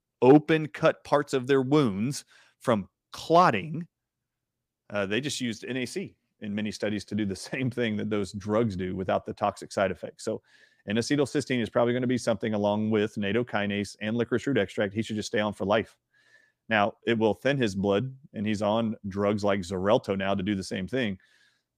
open cut parts of their wounds from clotting, uh, they just used NAC in many studies to do the same thing that those drugs do without the toxic side effects. So. And acetylcysteine is probably going to be something along with natokinase and licorice root extract. He should just stay on for life. Now, it will thin his blood, and he's on drugs like zorrelto now to do the same thing.